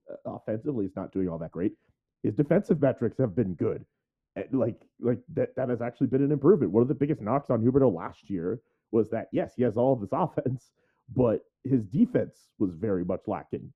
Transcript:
offensively is not doing all that great his defensive metrics have been good and like like that that has actually been an improvement one of the biggest knocks on Huberto last year was that yes he has all of this offense but his defense was very much lacking